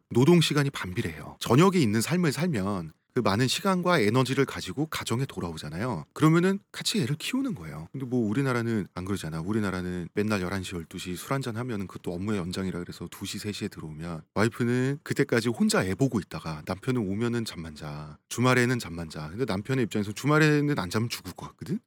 노동 시간이 반비례해요 저녁에 있는 삶을 살면 그 많은 시간과 에너지를 가지고 가정에 돌아오잖아요. 그러면은 같이 애를 키우는 거예요. 근데 뭐 우리나라는 안 그러잖아. 우리나라는 맨날 11시, 12시 술 한잔 하면은 그것도 업무의 연장이라 그래서 2시, 3시에 들어오면 와이프는 그때까지 혼자 애 보고 있다가 남편은 오면은 잠만 자. 주말에는 잠만 자. 근데 남편의 입장에서 주말에는 안 자면 죽을 것 같거든?